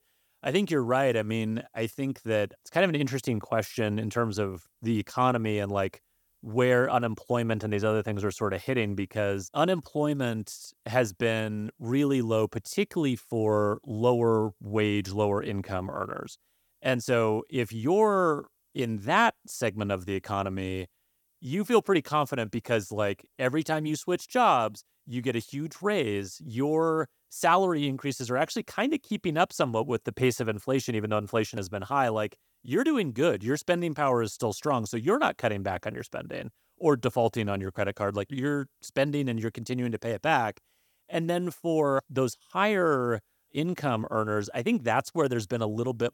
I think you're right. I mean, I think that it's kind of an interesting question in terms of the economy and like where unemployment and these other things are sort of hitting because unemployment has been really low, particularly for lower wage, lower income earners. And so if you're, in that segment of the economy, you feel pretty confident because, like, every time you switch jobs, you get a huge raise. Your salary increases are actually kind of keeping up somewhat with the pace of inflation, even though inflation has been high. Like, you're doing good. Your spending power is still strong. So, you're not cutting back on your spending or defaulting on your credit card. Like, you're spending and you're continuing to pay it back. And then for those higher income earners, I think that's where there's been a little